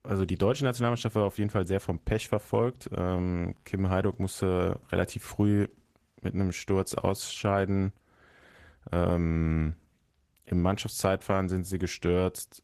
also die deutsche Nationalmannschaft war auf jeden Fall sehr vom Pech verfolgt. Ähm, Kim Heidogh musste relativ früh mit einem Sturz ausscheiden. Ähm, Im Mannschaftszeitfahren sind sie gestürzt.